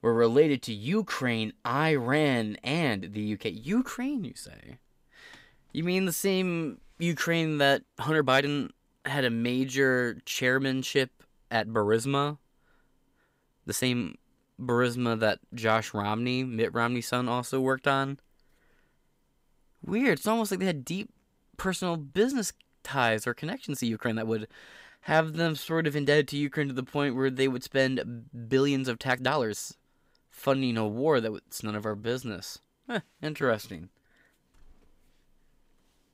were related to Ukraine Iran and the UK Ukraine you say you mean the same Ukraine that Hunter Biden had a major chairmanship at Barisma the same Barisma that Josh Romney Mitt Romney's son also worked on Weird. It's almost like they had deep personal business ties or connections to Ukraine that would have them sort of indebted to Ukraine to the point where they would spend billions of tax dollars funding a war that that's none of our business. Eh, interesting.